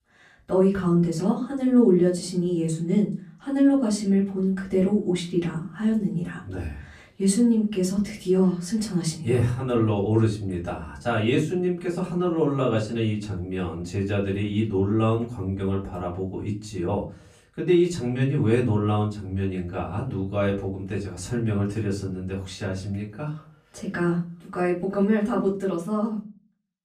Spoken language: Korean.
너희 가운데서 하늘로 올려지신 이 예수는 하늘로 가심을 본 그대로 오시리라 하였느니라 네. 예수님께서 드디어 승천하시네요. 예, 하늘로 오르십니다. 자, 예수님께서 하늘로 올라가시는 이 장면, 제자들이 이 놀라운 광경을 바라보고 있지요. 근데 이 장면이 왜 놀라운 장면인가? 누가의 복음 때 제가 설명을 드렸었는데 혹시 아십니까? 제가 누가의 복음을 다못 들어서